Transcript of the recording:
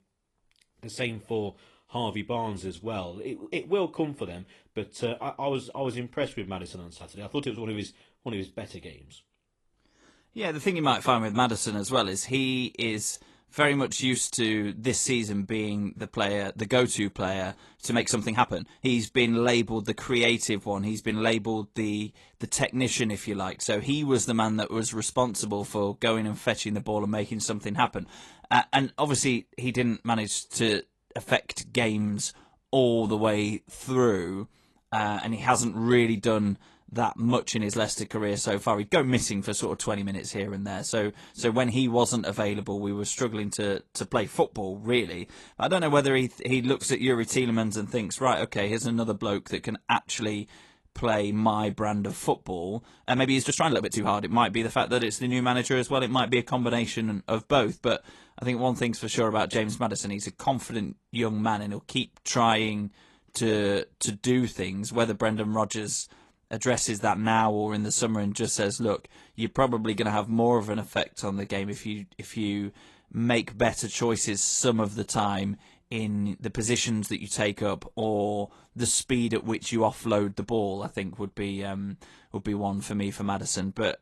the same for Harvey Barnes as well. It it will come for them, but uh, I, I was I was impressed with Madison on Saturday. I thought it was one of his one of his better games. Yeah, the thing you might find with Madison as well is he is very much used to this season being the player the go-to player to make something happen he's been labeled the creative one he's been labeled the the technician if you like so he was the man that was responsible for going and fetching the ball and making something happen uh, and obviously he didn't manage to affect games all the way through uh, and he hasn't really done that much in his Leicester career so far, he'd go missing for sort of twenty minutes here and there. So, so when he wasn't available, we were struggling to to play football really. I don't know whether he he looks at Yuri Tielemans and thinks, right, okay, here's another bloke that can actually play my brand of football, and maybe he's just trying a little bit too hard. It might be the fact that it's the new manager as well. It might be a combination of both. But I think one thing's for sure about James Madison, he's a confident young man, and he'll keep trying to to do things. Whether Brendan Rogers. Addresses that now or in the summer, and just says, "Look, you're probably going to have more of an effect on the game if you if you make better choices some of the time in the positions that you take up or the speed at which you offload the ball." I think would be um, would be one for me for Madison, but